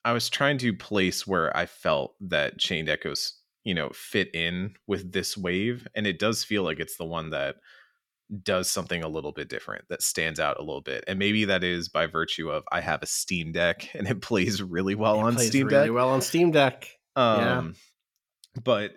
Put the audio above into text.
i was trying to place where i felt that Chained echoes you know fit in with this wave and it does feel like it's the one that does something a little bit different that stands out a little bit and maybe that is by virtue of i have a steam deck and it plays really well it on plays steam deck really well on steam deck um yeah. but